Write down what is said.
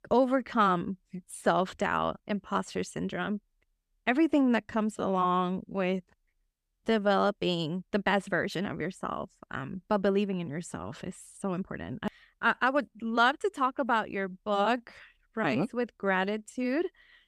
overcome self doubt, imposter syndrome, everything that comes along with developing the best version of yourself. Um, but believing in yourself is so important. I, I would love to talk about your book, right uh-huh. with Gratitude.